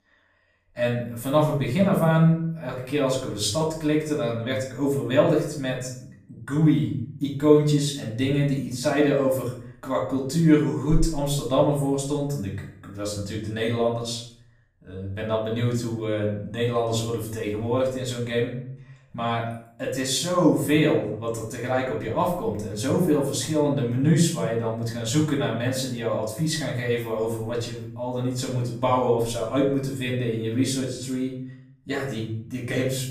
En vanaf het begin af aan, elke keer als ik op een stad klikte, dan werd ik overweldigd met GUI-icoontjes en dingen die iets zeiden over qua cultuur hoe goed Amsterdam ervoor stond. En ik was natuurlijk de Nederlanders. Uh, ik ben dan benieuwd hoe uh, Nederlanders worden vertegenwoordigd in zo'n game. Maar. Het is zoveel wat er tegelijk op je afkomt. En zoveel verschillende menus waar je dan moet gaan zoeken naar mensen die jou advies gaan geven over wat je al dan niet zou moeten bouwen of zou uit moeten vinden in je research tree. Ja, die, die games